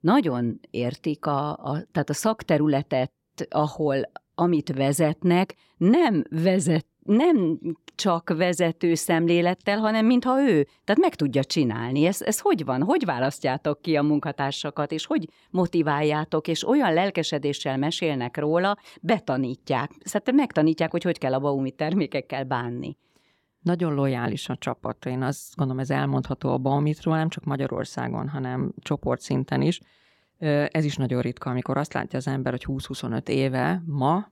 nagyon értik a, a tehát a szakterületet, ahol amit vezetnek, nem vezet nem csak vezető szemlélettel, hanem mintha ő, tehát meg tudja csinálni. Ez, ez hogy van? Hogy választjátok ki a munkatársakat, és hogy motiváljátok, és olyan lelkesedéssel mesélnek róla, betanítják, szinte megtanítják, hogy hogy kell a baumi termékekkel bánni. Nagyon lojális a csapat. Én azt gondolom, ez elmondható a baumitról, nem csak Magyarországon, hanem csoportszinten is. Ez is nagyon ritka, amikor azt látja az ember, hogy 20-25 éve ma,